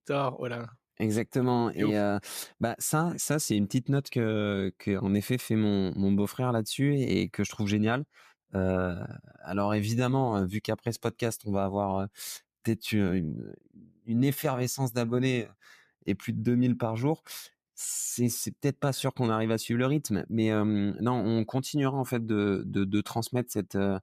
hola. Exactement et euh, bah ça ça c'est une petite note que, que en effet fait mon mon beau-frère là-dessus et que je trouve génial. Euh, alors évidemment vu qu'après ce podcast, on va avoir peut-être une, une effervescence d'abonnés et plus de 2000 par jour, c'est c'est peut-être pas sûr qu'on arrive à suivre le rythme mais euh, non, on continuera en fait de de, de transmettre cette